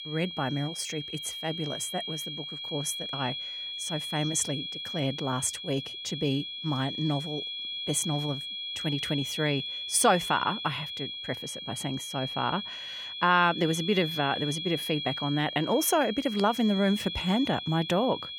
read by meryl streep it's fabulous that was the book of course that i so famously declared last week to be my novel best novel of Twenty twenty three. So far, I have to preface it by saying, so far, um, there was a bit of uh, there was a bit of feedback on that, and also a bit of love in the room for Panda, my dog,